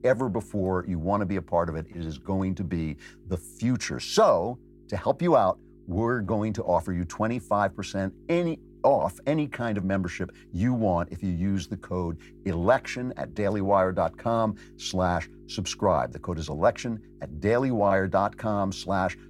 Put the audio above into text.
ever before you want to be a part of it it is going to be the future so to help you out we're going to offer you 25% any off any kind of membership you want if you use the code election at dailywire.com slash subscribe the code is election at dailywire.com slash